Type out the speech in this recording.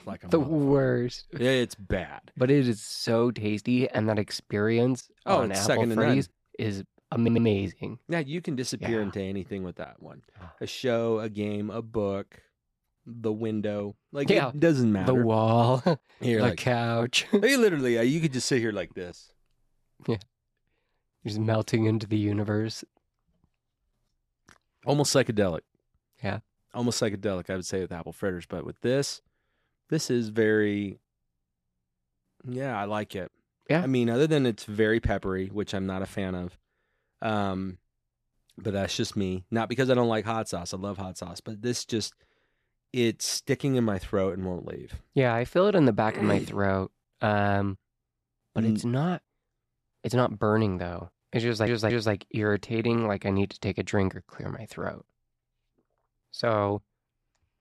like a the mother. worst. It's bad, but it is so tasty, and that experience—oh, Apple second is amazing. Now yeah, you can disappear yeah. into anything with that one: a show, a game, a book, the window. Like yeah. it doesn't matter. The wall, <You're> like, the couch. you literally, uh, you could just sit here like this. Yeah, You're just melting into the universe, almost psychedelic. Yeah. Almost psychedelic, I would say, with apple fritters. But with this, this is very. Yeah, I like it. Yeah, I mean, other than it's very peppery, which I'm not a fan of, um, but that's just me. Not because I don't like hot sauce. I love hot sauce, but this just it's sticking in my throat and won't leave. Yeah, I feel it in the back of my throat. Um, but it's not. It's not burning though. It's just like irritating. Like I need to take a drink or clear my throat. So.